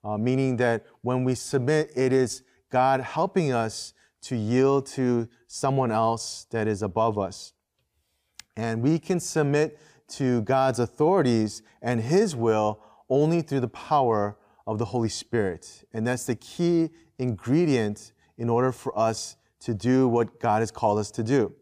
uh, meaning that when we submit, it is God helping us to yield to someone else that is above us. And we can submit to god's authorities and his will only through the power of the holy spirit and that's the key ingredient in order for us to do what god has called us to do